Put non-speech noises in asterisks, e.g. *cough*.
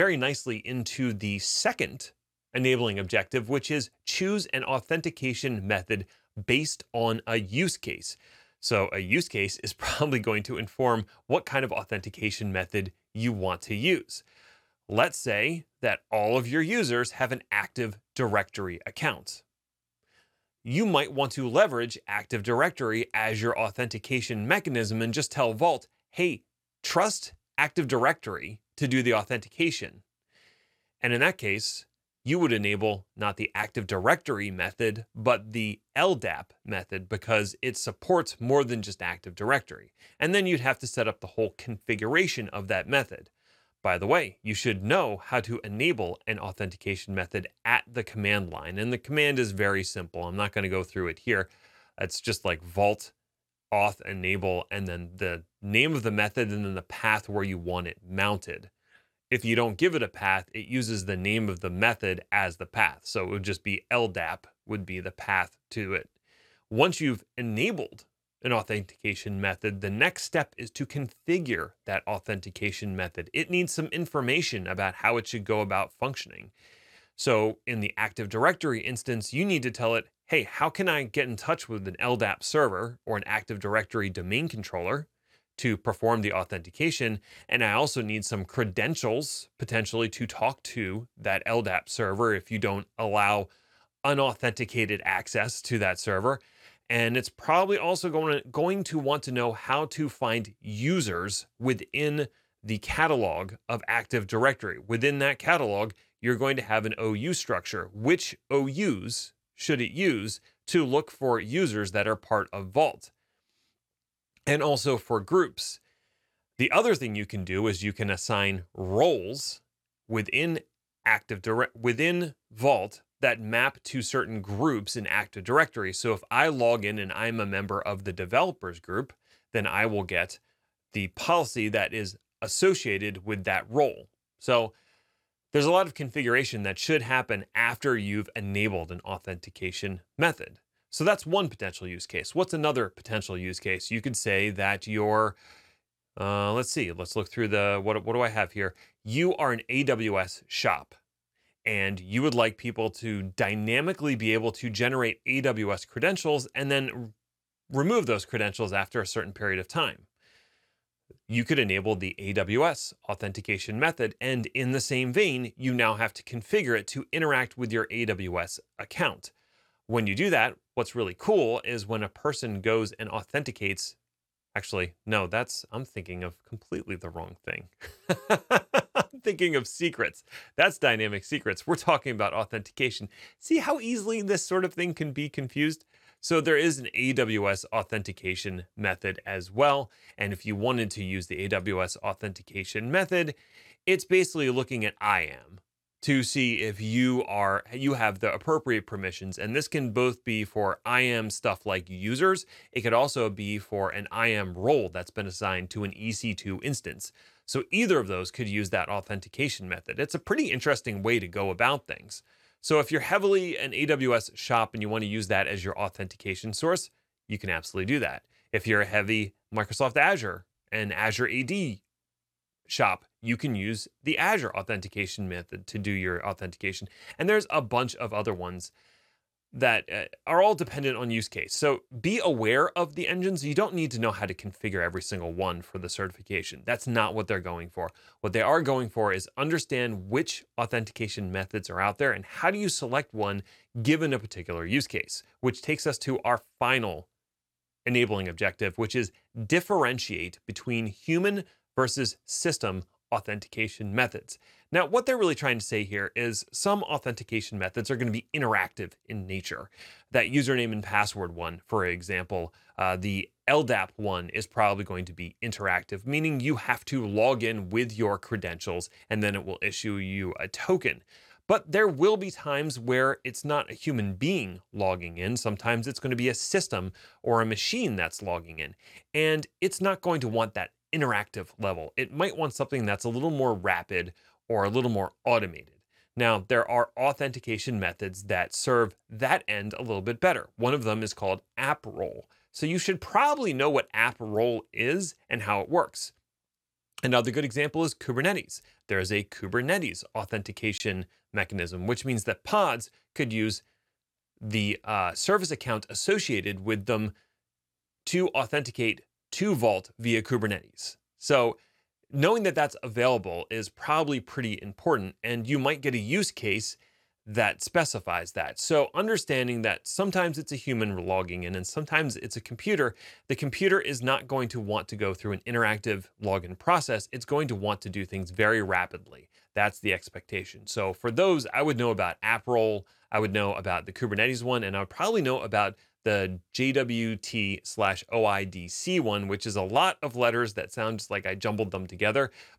nicely into the second Enabling objective, which is choose an authentication method based on a use case. So, a use case is probably going to inform what kind of authentication method you want to use. Let's say that all of your users have an Active Directory account. You might want to leverage Active Directory as your authentication mechanism and just tell Vault, hey, trust Active Directory to do the authentication. And in that case, you would enable not the Active Directory method, but the LDAP method because it supports more than just Active Directory. And then you'd have to set up the whole configuration of that method. By the way, you should know how to enable an authentication method at the command line. And the command is very simple. I'm not gonna go through it here. It's just like vault auth enable, and then the name of the method, and then the path where you want it mounted. If you don't give it a path, it uses the name of the method as the path. So it would just be LDAP, would be the path to it. Once you've enabled an authentication method, the next step is to configure that authentication method. It needs some information about how it should go about functioning. So in the Active Directory instance, you need to tell it hey, how can I get in touch with an LDAP server or an Active Directory domain controller? to perform the authentication and I also need some credentials potentially to talk to that ldap server if you don't allow unauthenticated access to that server and it's probably also going going to want to know how to find users within the catalog of active directory within that catalog you're going to have an OU structure which OUs should it use to look for users that are part of vault and also for groups the other thing you can do is you can assign roles within active dire- within vault that map to certain groups in active directory so if i log in and i'm a member of the developers group then i will get the policy that is associated with that role so there's a lot of configuration that should happen after you've enabled an authentication method so that's one potential use case. What's another potential use case? You could say that your uh let's see, let's look through the what, what do I have here? You are an AWS shop and you would like people to dynamically be able to generate AWS credentials and then r- remove those credentials after a certain period of time. You could enable the AWS authentication method and in the same vein, you now have to configure it to interact with your AWS account. When you do that, what's really cool is when a person goes and authenticates, actually, no, that's, I'm thinking of completely the wrong thing. I'm *laughs* thinking of secrets. That's dynamic secrets. We're talking about authentication. See how easily this sort of thing can be confused? So there is an AWS authentication method as well. And if you wanted to use the AWS authentication method, it's basically looking at IAM to see if you are you have the appropriate permissions and this can both be for iam stuff like users it could also be for an iam role that's been assigned to an ec2 instance so either of those could use that authentication method it's a pretty interesting way to go about things so if you're heavily an aws shop and you want to use that as your authentication source you can absolutely do that if you're a heavy microsoft azure and azure ad Shop, you can use the Azure authentication method to do your authentication. And there's a bunch of other ones that are all dependent on use case. So be aware of the engines. You don't need to know how to configure every single one for the certification. That's not what they're going for. What they are going for is understand which authentication methods are out there and how do you select one given a particular use case, which takes us to our final enabling objective, which is differentiate between human. Versus system authentication methods. Now, what they're really trying to say here is some authentication methods are going to be interactive in nature. That username and password one, for example, uh, the LDAP one is probably going to be interactive, meaning you have to log in with your credentials and then it will issue you a token. But there will be times where it's not a human being logging in. Sometimes it's going to be a system or a machine that's logging in. And it's not going to want that interactive level it might want something that's a little more rapid or a little more automated now there are authentication methods that serve that end a little bit better one of them is called app role so you should probably know what app role is and how it works another good example is kubernetes there is a kubernetes authentication mechanism which means that pods could use the uh, service account associated with them to authenticate to vault via kubernetes so knowing that that's available is probably pretty important and you might get a use case that specifies that so understanding that sometimes it's a human logging in and sometimes it's a computer the computer is not going to want to go through an interactive login process it's going to want to do things very rapidly that's the expectation so for those i would know about aprol i would know about the kubernetes one and i would probably know about the JWT slash OIDC one, which is a lot of letters that sounds like I jumbled them together,